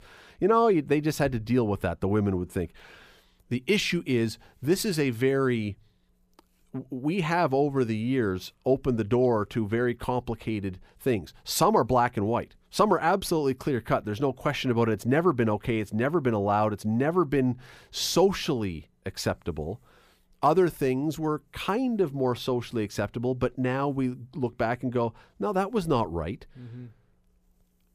know, they just had to deal with that. The women would think. The issue is this is a very. We have over the years opened the door to very complicated things. Some are black and white, some are absolutely clear cut. There's no question about it. It's never been okay. It's never been allowed. It's never been socially acceptable. Other things were kind of more socially acceptable, but now we look back and go, no, that was not right.